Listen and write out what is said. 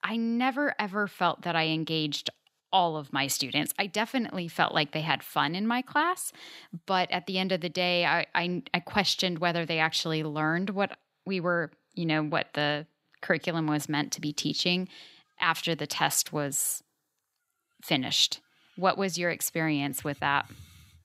i never ever felt that i engaged all of my students. I definitely felt like they had fun in my class, but at the end of the day, I, I, I questioned whether they actually learned what we were, you know, what the curriculum was meant to be teaching after the test was finished. What was your experience with that?